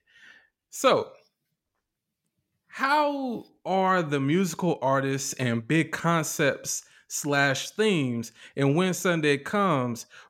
So, how are the musical artists and big concepts slash themes and when Sunday comes